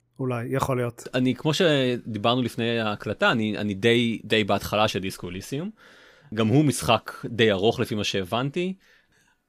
אולי, יכול להיות. אני, כמו שדיברנו לפני ההקלטה, אני, אני די, די בהתחלה של דיסקו אליסיום. גם הוא משחק די ארוך לפי מה שהבנתי.